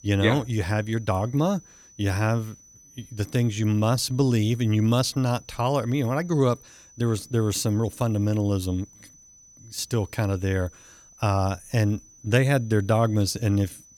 You know, yeah. you have your dogma. You have the things you must believe and you must not tolerate. I mean, when I grew up, there was there was some real fundamentalism still kind of there, uh, and they had their dogmas. And if